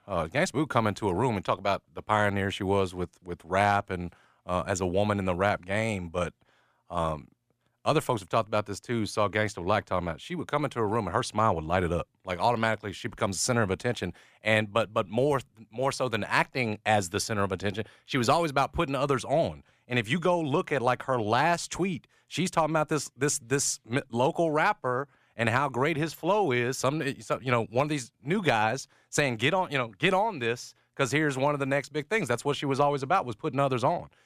Uh, Gangsta would come into a room and talk about the pioneer she was with, with rap and uh, as a woman in the rap game, but. Um, other folks have talked about this too. Saw Gangsta Like talking about she would come into a room and her smile would light it up. Like automatically, she becomes the center of attention. And but but more more so than acting as the center of attention, she was always about putting others on. And if you go look at like her last tweet, she's talking about this this this local rapper and how great his flow is. Some, some you know one of these new guys saying get on you know get on this because here's one of the next big things. That's what she was always about was putting others on